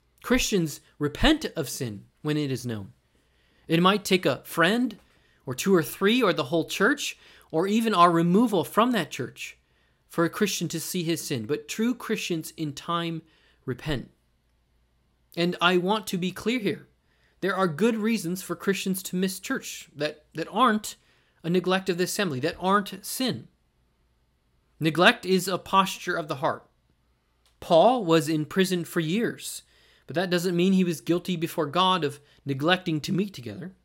christians repent of sin when it is known it might take a friend or two or three, or the whole church, or even our removal from that church for a Christian to see his sin. But true Christians in time repent. And I want to be clear here there are good reasons for Christians to miss church that, that aren't a neglect of the assembly, that aren't sin. Neglect is a posture of the heart. Paul was in prison for years, but that doesn't mean he was guilty before God of neglecting to meet together.